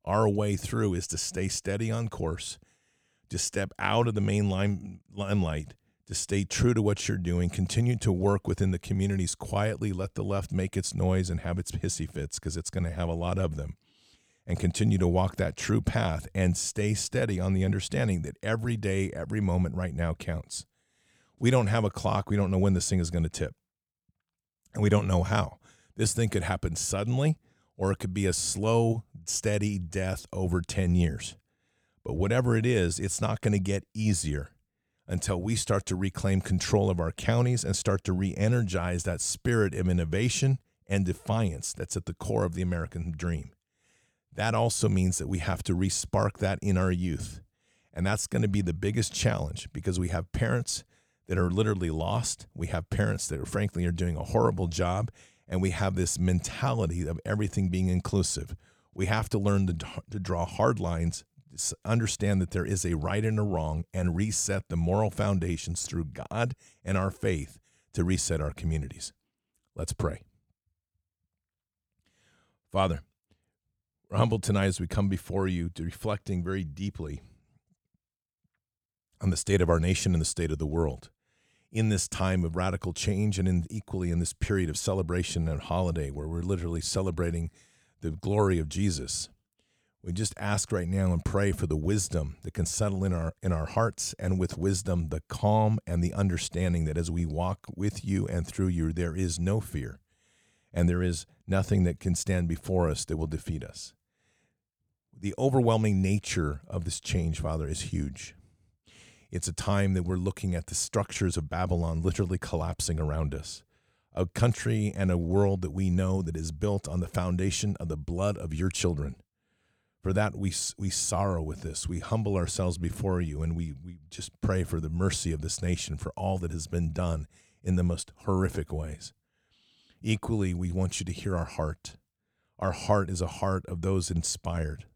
our way through is to stay steady on course to step out of the main limelight line to stay true to what you're doing continue to work within the communities quietly let the left make its noise and have its hissy fits because it's going to have a lot of them and continue to walk that true path and stay steady on the understanding that every day every moment right now counts we don't have a clock we don't know when this thing is going to tip and we don't know how this thing could happen suddenly or it could be a slow steady death over 10 years but whatever it is, it's not going to get easier until we start to reclaim control of our counties and start to re energize that spirit of innovation and defiance that's at the core of the American dream. That also means that we have to re spark that in our youth. And that's going to be the biggest challenge because we have parents that are literally lost. We have parents that, are frankly, are doing a horrible job. And we have this mentality of everything being inclusive. We have to learn to, d- to draw hard lines understand that there is a right and a wrong and reset the moral foundations through God and our faith to reset our communities. Let's pray. Father, we're humble tonight as we come before you to reflecting very deeply on the state of our nation and the state of the world in this time of radical change and in equally in this period of celebration and holiday where we're literally celebrating the glory of Jesus. We just ask right now and pray for the wisdom that can settle in our, in our hearts, and with wisdom, the calm and the understanding that as we walk with you and through you, there is no fear, and there is nothing that can stand before us that will defeat us. The overwhelming nature of this change, Father, is huge. It's a time that we're looking at the structures of Babylon literally collapsing around us, a country and a world that we know that is built on the foundation of the blood of your children for that we we sorrow with this we humble ourselves before you and we we just pray for the mercy of this nation for all that has been done in the most horrific ways equally we want you to hear our heart our heart is a heart of those inspired